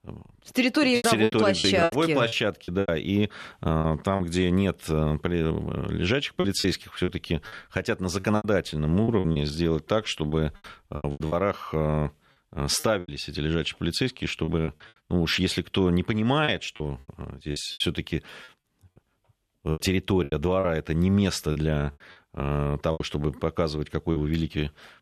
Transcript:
с территории, с игровой, территории площадки. игровой площадки, да, и там, где нет лежачих полицейских, все-таки хотят на законодательном уровне сделать так, чтобы во дворах ставились эти лежачие полицейские, чтобы, ну уж если кто не понимает, что здесь все-таки территория двора это не место для того, чтобы показывать, какой вы